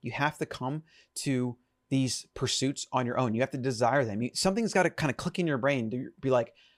You have to come to these pursuits on your own. You have to desire them. You, something's got to kind of click in your brain to be like,